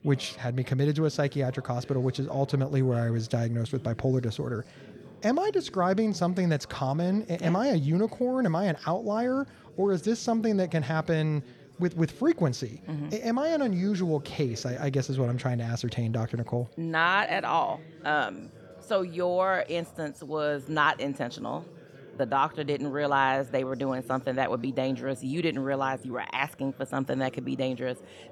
which had me committed to a psychiatric hospital, which is ultimately where I was diagnosed with bipolar disorder. Am I describing something that's common? Am I a unicorn? Am I an outlier? Or is this something that can happen with, with frequency? Mm-hmm. Am I an unusual case? I, I guess is what I'm trying to ascertain, Dr. Nicole. Not at all. Um, so, your instance was not intentional. The doctor didn't realize they were doing something that would be dangerous. You didn't realize you were asking for something that could be dangerous.